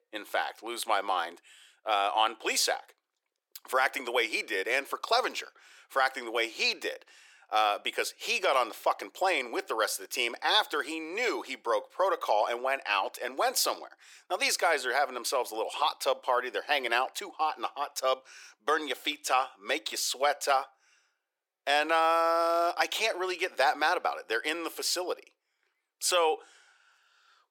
in fact, lose my mind uh, on Plesak for acting the way he did and for Clevenger for acting the way he did uh, because he got on the fucking plane with the rest of the team after he knew he broke protocol and went out and went somewhere. Now, these guys are having themselves a little hot tub party. They're hanging out too hot in the hot tub. Burn your feet, ta, make you sweat ta. And uh, I can't really get that mad about it. They're in the facility. So,